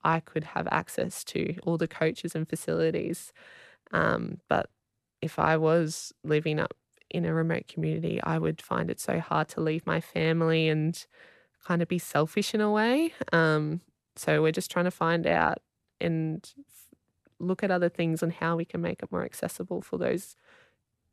I could have access to all the coaches and facilities. Um, but if I was living up in a remote community, I would find it so hard to leave my family and kind of be selfish in a way. Um, so we're just trying to find out. And look at other things on how we can make it more accessible for those